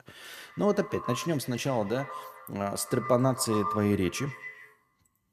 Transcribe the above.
Ну вот опять начнем сначала, да, с трепанации твоей речи.